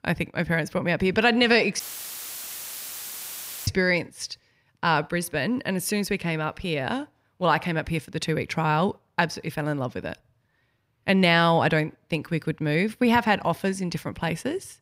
I think my parents brought me up here, but I'd never experienced, uh, Brisbane. And as soon as we came up here, well i came up here for the two week trial absolutely fell in love with it and now i don't think we could move we have had offers in different places